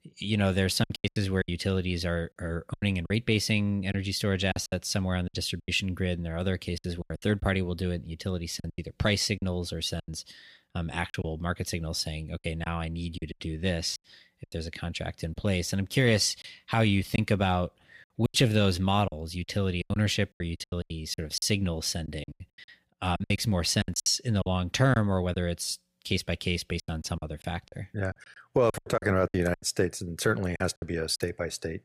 you know there's some cases where utilities are are owning and rate basing energy storage assets somewhere on the distribution grid and there are other cases where a third party will do it and the utility sends either price signals or sends um, actual market signals saying okay now I need you to do this if there's a contract in place and I'm curious how you think about which of those models utility ownership or utility sort of signal sending uh, makes more sense in the long term or whether it's case by case based on some other factor. yeah well, if we're talking about the United States then it certainly has to be a state by state